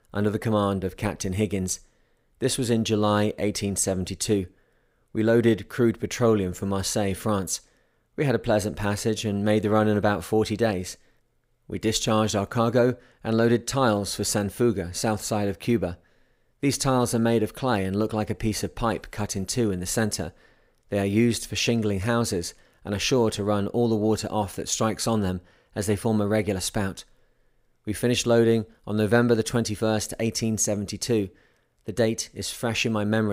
under the command of captain higgins this was in july 1872 we loaded crude petroleum from marseille france we had a pleasant passage and made the run in about 40 days we discharged our cargo and loaded tiles for san fuga south side of cuba these tiles are made of clay and look like a piece of pipe cut in two in the center they are used for shingling houses and are sure to run all the water off that strikes on them as they form a regular spout we finished loading on November the 21st, 1872. The date is fresh in my